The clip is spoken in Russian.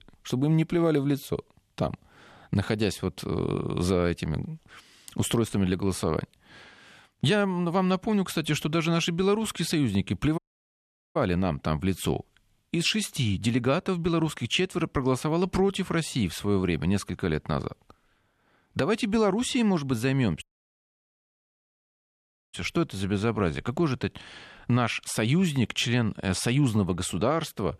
Чтобы им не плевали в лицо, там, находясь вот за этими устройствами для голосования. Я вам напомню, кстати, что даже наши белорусские союзники плевали нам там в лицо. Из шести делегатов белорусских четверо проголосовало против России в свое время, несколько лет назад. Давайте Белоруссией, может быть, займемся. Что это за безобразие? Какое же это... Наш союзник, член союзного государства,